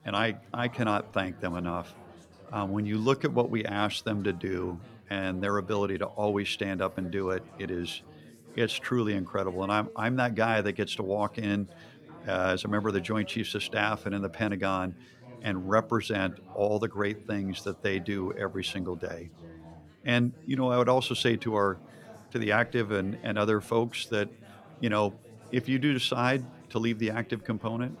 and i, I cannot thank them enough uh, when you look at what we ask them to do and their ability to always stand up and do it it is it's truly incredible. and i'm I'm that guy that gets to walk in uh, as a member of the Joint Chiefs of Staff and in the Pentagon and represent all the great things that they do every single day. And you know, I would also say to our to the active and and other folks that you know, if you do decide to leave the active component,